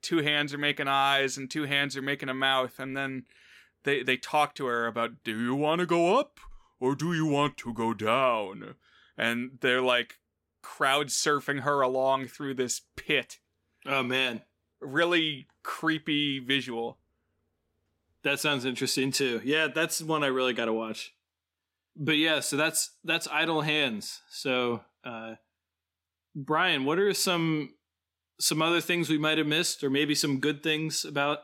two hands are making eyes and two hands are making a mouth and then they they talk to her about do you want to go up or do you want to go down and they're like crowd surfing her along through this pit oh man really creepy visual that sounds interesting too yeah that's one i really got to watch but yeah so that's that's idle hands so uh Brian, what are some some other things we might have missed or maybe some good things about